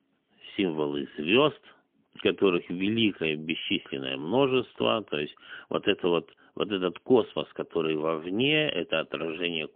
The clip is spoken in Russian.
символы звезд, которых великое бесчисленное множество, то есть вот, это вот, вот этот космос, который вовне, это отражение